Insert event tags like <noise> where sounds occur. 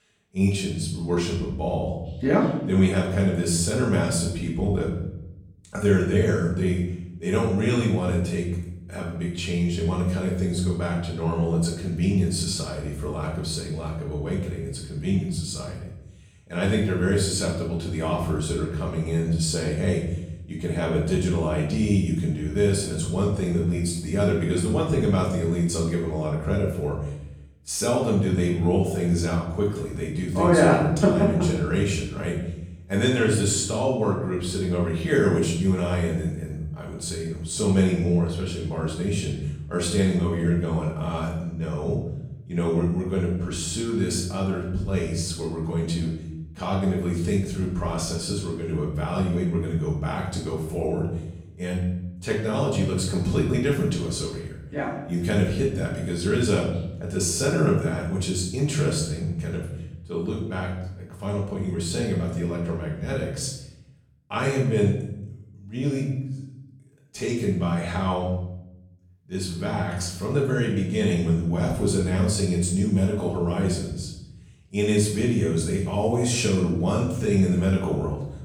ancient worship of Baal. yeah then we have kind of this center mass of people that they're there they they don't really want to take have a big change they want to kind of things go back to normal it's a convenience society for lack of saying lack of awakening it's a convenience society and i think they're very susceptible to the offers that are coming in to say, hey, you can have a digital id, you can do this, and it's one thing that leads to the other. because the one thing about the elites, i'll give them a lot of credit for, seldom do they roll things out quickly. they do things oh, yeah. over time and generation, <laughs> right? and then there's this stalwart group sitting over here, which you and i and, and and i would say, you know, so many more, especially in bars nation, are standing over here going, uh, no, you know, we're, we're going to pursue this other place where we're going to, Cognitively think through processes. We're going to evaluate. We're going to go back to go forward. And technology looks completely different to us over here. Yeah. You've kind of hit that because there is a, at the center of that, which is interesting, kind of to loop back to the final point you were saying about the electromagnetics. I have been really taken by how this VAX from the very beginning, when the WEF was announcing its new medical horizons, in its videos, they always showed one thing in the medical world,